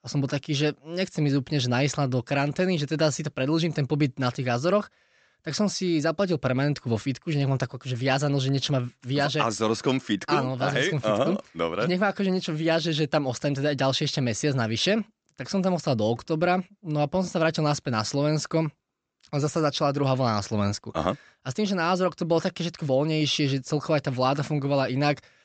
A som bol taký, že nechcem ísť úplne, že na Island do karantény, že teda si to predlžím, ten pobyt na tých Azoroch. Tak som si zaplatil permanentku vo fitku, že nech tak takú akože viazano, že niečo ma viaže. V Azorskom fitku? Áno, v Azorskom fitku. Akože niečo viaže, že tam ostanem teda ďalšie ešte mesiac navyše. Tak som tam ostal do oktobra, no a potom som sa vrátil naspäť na Slovensko, a zase začala druhá vlna na Slovensku. Aha. A s tým, že názorok to bolo také všetko voľnejšie, že celková tá vláda fungovala inak,